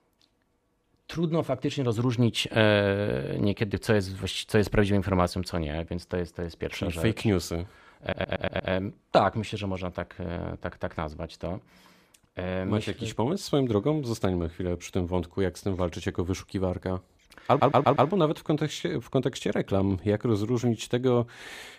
Trudno faktycznie rozróżnić e, niekiedy, co jest, co jest informacją, co nie, więc to jest to jest pierwsze rzecz. Fake newsy. E, tak, myślę, że można tak, e, tak, tak nazwać to. E, Masz myślę... jakiś pomysł swoim drogą? Zostańmy chwilę przy tym wątku, jak z tym walczyć jako wyszukiwarka. Albo nawet w kontekście, w kontekście reklam. Jak rozróżnić tego,